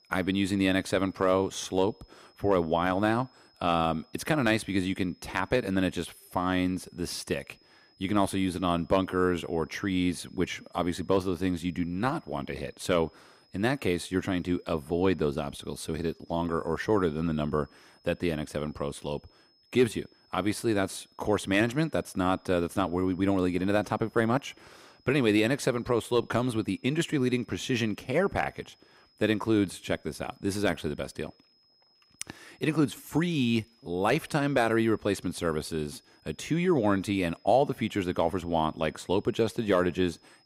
i've been using the nx7 pro slope for a while now um, it's kind of nice because you can tap it and then it just finds the stick you can also use it on bunkers or trees which obviously both of the things you do not want to hit so in that case you're trying to avoid those obstacles so hit it longer or shorter than the number that the nx7 pro slope gives you obviously that's course management that's not uh, that's not where we, we don't really get into that topic very much but anyway the nx7 pro slope comes with the industry leading precision care package that includes, check this out. This is actually the best deal. It includes free lifetime battery replacement services, a two year warranty, and all the features that golfers want, like slope adjusted yardages